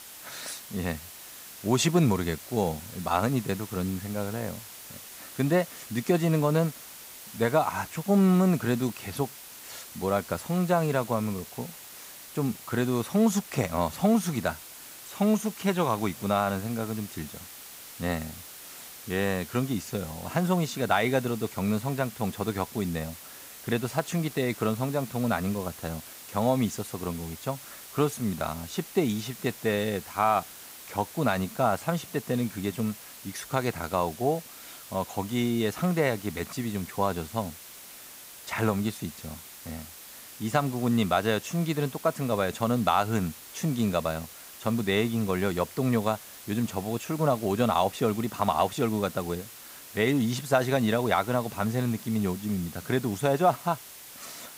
예, 50은 모르겠고 마흔이 돼도 그런 생각을 해요. 예. 근데 느껴지는 거는 내가 아, 조금은 그래도 계속 뭐랄까 성장이라고 하면 그렇고 좀 그래도 성숙해, 어, 성숙이다. 성숙해져 가고 있구나 하는 생각은 좀 들죠. 예, 예, 그런 게 있어요. 한송이 씨가 나이가 들어도 겪는 성장통 저도 겪고 있네요. 그래도 사춘기 때의 그런 성장통은 아닌 것 같아요. 경험이 있어서 그런 거겠죠? 그렇습니다. 10대, 20대 때다 겪고 나니까 30대 때는 그게 좀 익숙하게 다가오고 어, 거기에 상대하기 맷집이 좀 좋아져서 잘 넘길 수 있죠. 예. 이삼구구 님 맞아요. 춘기들은 똑같은가 봐요. 저는 마흔 춘기인가 봐요. 전부 내 얘기인 걸요. 옆 동료가 요즘 저보고 출근하고 오전 9시 얼굴이 밤 9시 얼굴 같다고 해요. 매일 (24시간) 일하고 야근하고 밤새는 느낌인 요즘입니다 그래도 웃어야죠 아하.